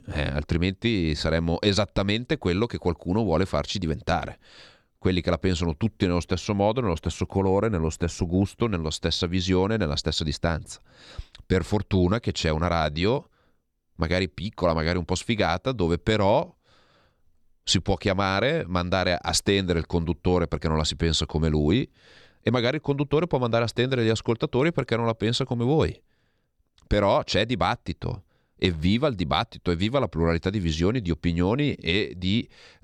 eh? altrimenti saremmo esattamente quello che qualcuno vuole farci diventare, quelli che la pensano tutti nello stesso modo, nello stesso colore, nello stesso gusto, nella stessa visione, nella stessa distanza. Per fortuna che c'è una radio, magari piccola, magari un po' sfigata, dove però si può chiamare, mandare a stendere il conduttore perché non la si pensa come lui, e magari il conduttore può mandare a stendere gli ascoltatori perché non la pensa come voi. Però c'è dibattito. E viva il dibattito, e viva la pluralità di visioni, di opinioni e di